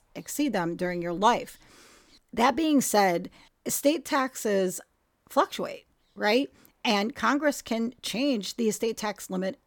exceed them during your life. That being said, estate taxes fluctuate, right? And Congress can change the estate tax limit